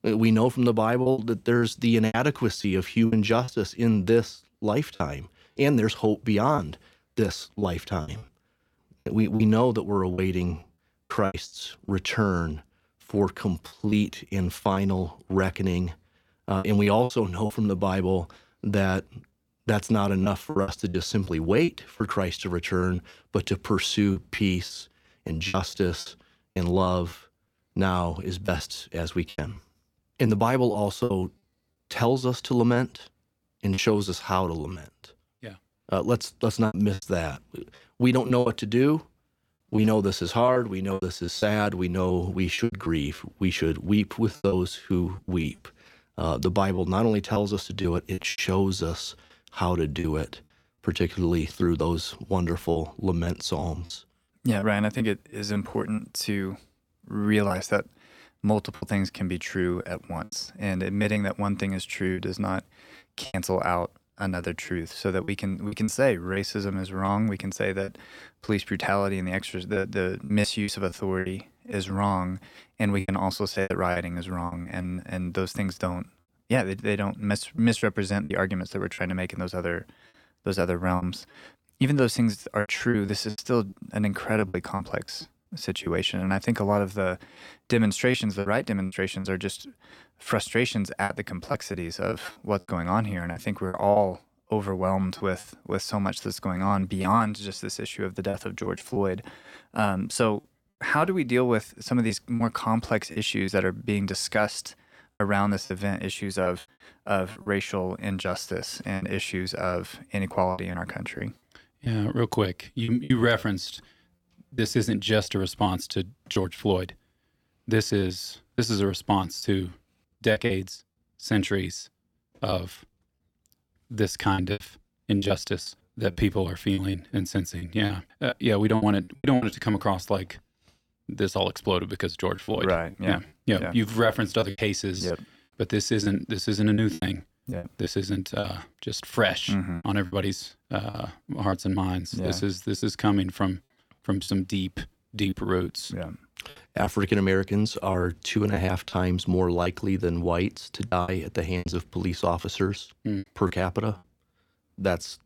We know from the Bible that there's the inadequacy of human justice in this lifetime, and there's hope beyond this lifetime. We, we know that we're awaiting Christ's return for complete and final reckoning. Uh, and we also know from the Bible that that's not enough for us to just simply wait for Christ to return, but to pursue peace and justice and love now as best as we can. And the Bible also tells us to lament and shows us how to lament. Yeah. Uh, let's let's not miss that. We don't know what to do. We know this is hard. We know this is sad. We know we should grieve. We should weep with those who weep. Uh, the Bible not only tells us to do it; it shows us how to do it, particularly through those wonderful lament psalms. Yeah, Ryan, I think it is important to realize that multiple things can be true at once, and admitting that one thing is true does not cancel out another truth. So that we can we can say racism is wrong. We can say that police brutality and the, extra, the, the misuse of authority. Is wrong, and we can also say that rioting is wrong, and and those things don't, yeah, they, they don't mis- misrepresent the arguments that we're trying to make in those other, those other realms. Even those things are true. This is still an incredibly complex situation, and I think a lot of the demonstrations, the right demonstrations, are just frustrations at the complexities of what's going on here. And I think we're all overwhelmed with with so much that's going on beyond just this issue of the death of George Floyd. Um, so. How do we deal with some of these more complex issues that are being discussed around this event issues of of racial injustice and issues of inequality in our country yeah real quick you you referenced this isn't just a response to george floyd this is this is a response to decades, centuries of this kind of injustice that people are feeling and sensing yeah uh, yeah, we don't want it we don't want it to come across like. This all exploded because of George Floyd, right? Yeah. Yeah. yeah, yeah. You've referenced other cases, yep. but this isn't this isn't a new thing. Yeah, this isn't uh, just fresh mm-hmm. on everybody's uh, hearts and minds. Yeah. This is this is coming from from some deep deep roots. Yeah, African Americans are two and a half times more likely than whites to die at the hands of police officers mm. per capita. That's